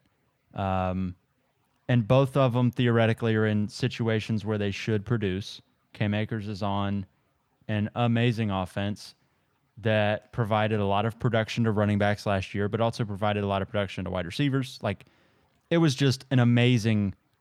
um, and both of them theoretically are in situations where they should produce. Cam Akers is on an amazing offense that provided a lot of production to running backs last year, but also provided a lot of production to wide receivers. Like it was just an amazing